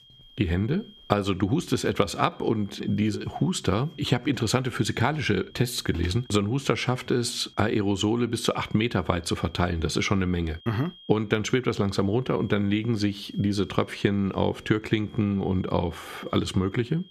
die Hände. Also, du hustest etwas ab und diese Huster, ich habe interessante physikalische Tests gelesen, so ein Huster schafft es, Aerosole bis zu acht Meter weit zu verteilen. Das ist schon eine Menge. Mhm. Und dann schwebt das langsam runter und dann legen sich diese Tröpfchen auf Türklinken und auf alles Mögliche.